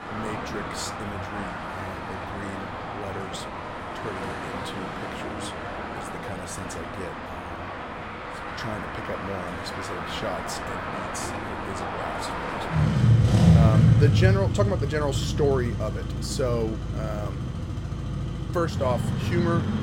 matrix imagery uh, the green letters turning into pictures is the kind of sense i get um, trying to pick up more on the specific shots and beats is a blast with this one um, the general talking about the general story of it so um, First off, humor,